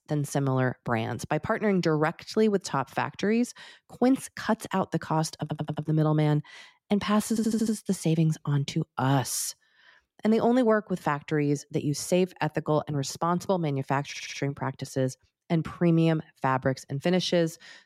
than similar brands. By partnering directly with top factories, Quince cuts out the cost of the middleman and passes the savings on to us. And they only work with factories that use safe, ethical, and responsible manufacturing practices and premium fabrics and finishes,